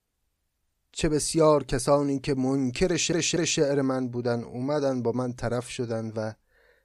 چه بسیار کسانی که منکر شعر من بودن اومدن با من طرف شدن و